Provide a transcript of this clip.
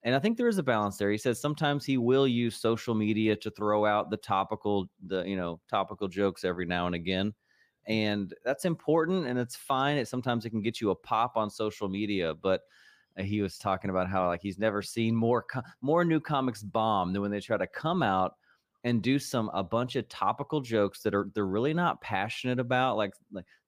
and I think there is a balance there. He says sometimes he will use social media to throw out the topical the you know topical jokes every now and again. And that's important and it's fine. It sometimes it can get you a pop on social media, but he was talking about how like he's never seen more co- more new comics bomb than when they try to come out and do some a bunch of topical jokes that are they're really not passionate about, like like